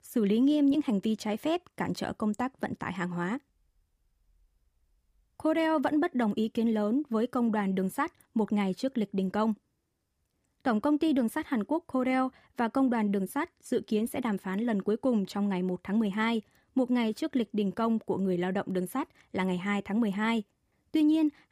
xử lý nghiêm những hành vi trái phép cản trở công tác vận tải hàng hóa. Corel vẫn bất đồng ý kiến lớn với công đoàn đường sắt một ngày trước lịch đình công. Tổng công ty đường sắt Hàn Quốc Corel và công đoàn đường sắt dự kiến sẽ đàm phán lần cuối cùng trong ngày 1 tháng 12, một ngày trước lịch đình công của người lao động đường sắt là ngày 2 tháng 12. Tuy nhiên,